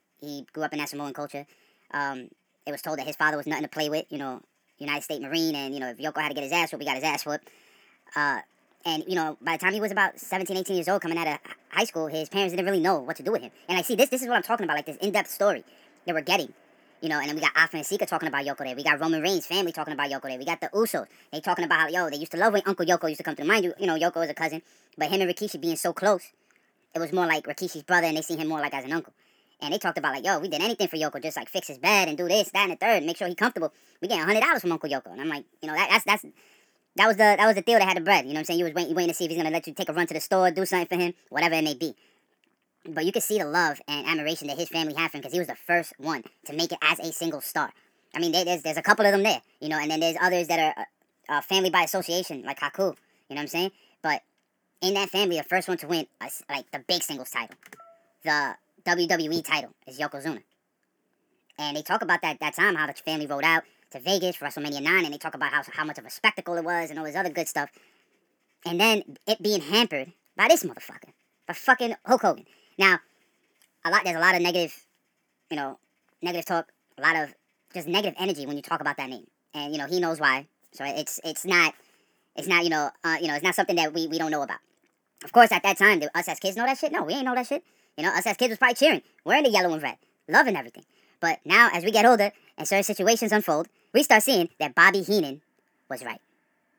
he grew up in that Samoan culture. Um, it was told that his father was nothing to play with. You know, United States Marine, and you know if Yoko had to get his ass whooped, he got his ass whooped. Uh, and you know by the time he was about 17, 18 years old, coming out of High school, his parents didn't really know what to do with him. And I like, see this, this is what I'm talking about like this in depth story that we're getting, you know. And then we got Afa and Sika talking about Yoko there. We got Roman Reigns family talking about Yoko there. We got the Usos. They talking about how, yo, they used to love when Uncle Yoko used to come through. Mind you, you know, Yoko is a cousin, but him and Rikishi being so close, it was more like Rikishi's brother, and they see him more like as an uncle and they talked about like yo we did anything for yoko just like fix his bed and do this that and the third and make sure he comfortable we getting $100 from uncle yoko and i'm like you know that that's that's that was the that was the deal that had the bread you know what i'm saying you was wait, waiting to see if he's gonna let you take a run to the store do something for him whatever it may be but you could see the love and admiration that his family had for him because he was the first one to make it as a single star I mean, they, there's there's a couple of them there, you know, and then there's others that are uh, uh, family by association, like Haku, you know what I'm saying? But in that family, the first one to win, a, like, the big singles title, the WWE title, is Yokozuna. And they talk about that, that time, how the family rolled out. To Vegas for WrestleMania Nine, and they talk about how how much of a spectacle it was, and all this other good stuff, and then it being hampered by this motherfucker, by fucking Hulk Hogan. Now, a lot there's a lot of negative, you know, negative talk, a lot of just negative energy when you talk about that name, and you know he knows why. So it's it's not. It's not you know uh you know it's not something that we we don't know about. Of course, at that time, did us as kids know that shit. No, we ain't know that shit. You know, us as kids was probably cheering, wearing the yellow and red, loving everything. But now, as we get older and certain situations unfold, we start seeing that Bobby Heenan was right